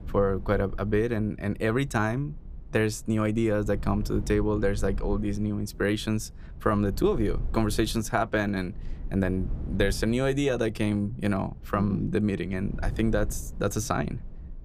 for quite a, a bit and, and every time there's new ideas that come to the table there's like all these new inspirations from the two of you conversations happen and and then there's a new idea that came you know from mm-hmm. the meeting and i think that's that's a sign